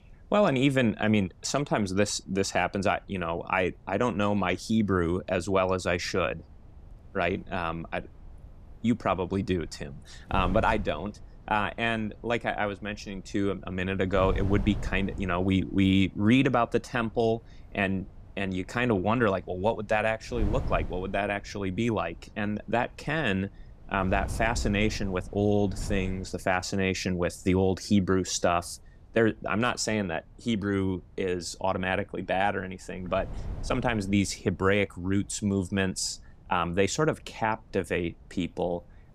Well, and even I mean sometimes this this happens. I you know I I don't know my Hebrew as well as I should, right? Um, I. You probably do, Tim, um, but I don't. Uh, and like I, I was mentioning to a, a minute ago, it would be kind of you know we we read about the temple and and you kind of wonder like well what would that actually look like? What would that actually be like? And that can um, that fascination with old things, the fascination with the old Hebrew stuff. There, I'm not saying that Hebrew is automatically bad or anything, but sometimes these Hebraic roots movements. Um, they sort of captivate people